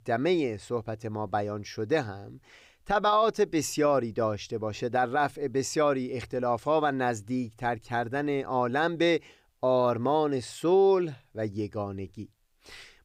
صحبت ما بیان شده هم تبعات بسیاری داشته باشه در رفع بسیاری اختلافها و نزدیک تر کردن عالم به آرمان صلح و یگانگی